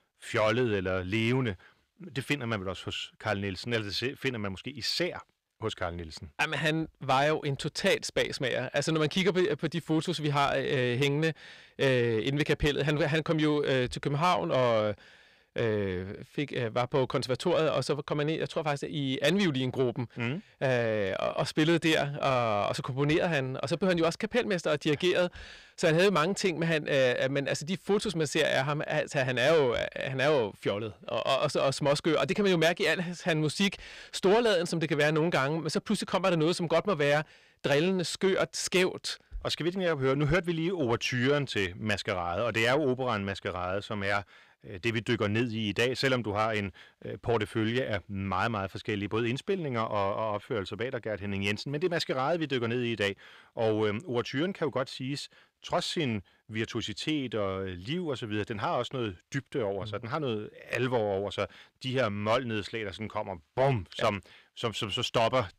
fjollet eller levende, det finder man vel også hos Carl Nielsen, eller det finder man måske især, hos Karl Nielsen? Jamen, han var jo en total spagsmager. Altså, når man kigger på, på de fotos, vi har øh, hængende øh, inde ved kapellet. Han, han kom jo øh, til København og Øh, fik, øh, var på konservatoriet, og så kom han ind, jeg tror faktisk, i anviolingruppen, mm. øh, gruppen. Og, og, spillede der, og, og, så komponerede han, og så blev han jo også kapelmester og dirigeret, så han havde jo mange ting med han, øh, men altså de fotos, man ser af ham, altså han er jo, han er jo fjollet, og, og, og, så, og, småskør, og, det kan man jo mærke i al hans musik, storladen, som det kan være nogle gange, men så pludselig kommer der noget, som godt må være drillende, skørt, skævt, og skal vi ikke høre, nu hørte vi lige overturen til Maskerade, og det er jo operan Maskerade, som er det, vi dykker ned i i dag, selvom du har en portefølje af meget, meget forskellige, både indspilninger og opførelser bag dig, Gert Henning Jensen. Men det er maskeret, vi dykker ned i i dag. Og øh, oraturen kan jo godt siges, trods sin virtuositet og liv og så videre, den har også noget dybde over sig. Den har noget alvor over sig. De her målnedslæder, sådan kommer, boom, som ja. så som, som, som, som stopper